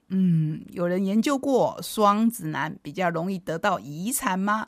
，有人研究过双子男比较容易得到遗产吗